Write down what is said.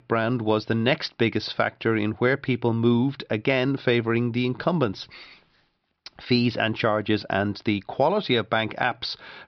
brand was the next biggest factor in where people moved again. Face- favoring the incumbents fees and charges and the quality of bank apps